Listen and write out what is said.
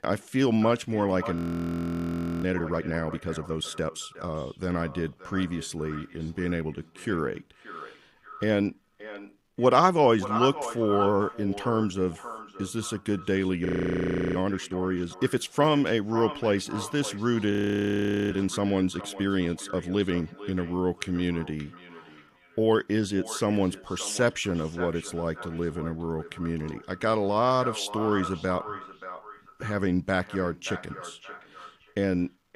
I feel much more like an editor right now because of those steps uh, than I did previously in being able to curate. And what I've always looked for in terms of is this a good daily yonder story is if it's from a rural place, is this rooted in someone's experience of living in a rural community or is it someone's perception of what it's like to live in a rural community? I got a lot of stories about having backyard chickens, and